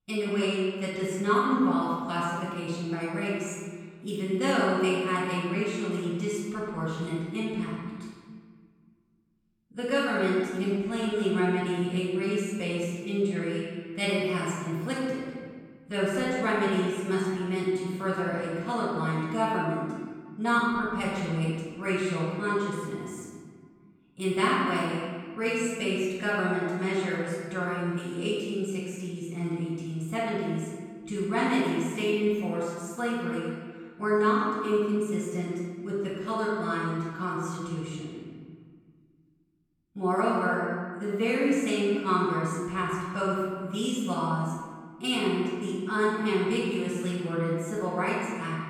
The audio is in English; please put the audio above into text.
in a way that does not involve classification by race. Even though they had a racially disproportionate impact. The government can plainly remedy a race based injury that it has inflicted, though such remedies must be meant to further a colorblind government, not perpetuate racial consciousness. In that way, race based government measures during the 1860s and 1870s to remedy state enforced slavery were not inconsistent with the colorblind Constitution. Moreover, the very same Congress passed both these laws and the unambiguously worded Civil Rights